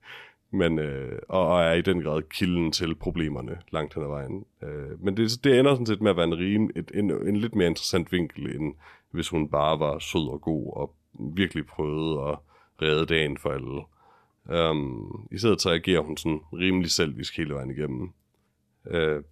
men, uh, og er i den grad kilden til problemerne, langt hen ad vejen. Uh, men det, det ender sådan set med at være en, rim, et, en, en lidt mere interessant vinkel, end hvis hun bare var sød og god og virkelig prøvede at redde dagen for alle. Um, I stedet så hun sådan rimelig selvisk hele vejen igennem.